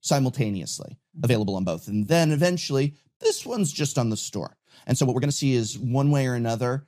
simultaneously available on both. And then eventually, this one's just on the store. And so, what we're going to see is one way or another,